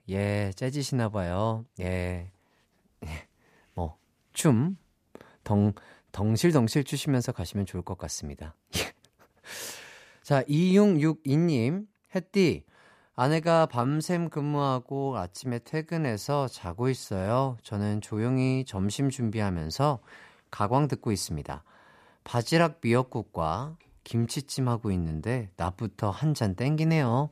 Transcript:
예, 재즈시나봐요. 예. 뭐, 춤. 덩, 덩실덩실 추시면서 가시면 좋을 것 같습니다. 자, 2662님. 햇띠. 아내가 밤샘 근무하고 아침에 퇴근해서 자고 있어요. 저는 조용히 점심 준비하면서 가광 듣고 있습니다. 바지락 미역국과 김치찜 하고 있는데, 낮부터 한잔 땡기네요.